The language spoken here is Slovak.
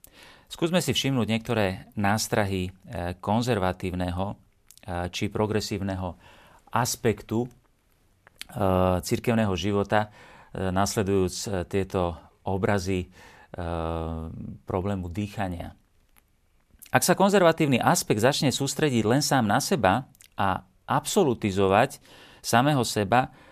Skúsme si všimnúť niektoré nástrahy konzervatívneho či progresívneho aspektu církevného života, nasledujúc tieto obrazy problému dýchania. Ak sa konzervatívny aspekt začne sústrediť len sám na seba a absolutizovať samého seba,